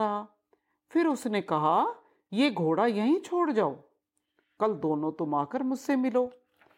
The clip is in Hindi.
फिर उसने कहा ये घोड़ा यहीं छोड़ जाओ कल दोनों तुम आकर मुझसे मिलो